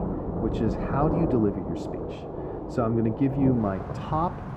which is how do you deliver your speech? So, I'm going to give you my top